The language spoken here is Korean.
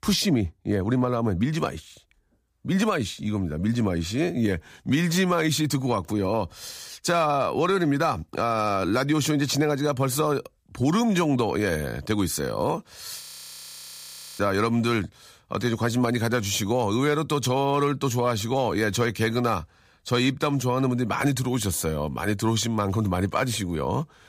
Push Me. 예, 우리 말로 하면 밀지마이시. 밀지마이시 이겁니다. 밀지마이시. 예, 밀지마이시 듣고 왔고요. 자, 월요일입니다. 아, 라디오 쇼 이제 진행하기가 벌써 보름 정도 예 되고 있어요. 모르겠습니다. 여러분들 어떻게 좀 관심 많이 가져주시고 의외로 또 저를 또 좋아하시고 예, 저의 개그나. 저희 입담 좋아하는 분들이 많이 들어오셨어요. 많이 들어오신 만큼도 많이 빠지시고요.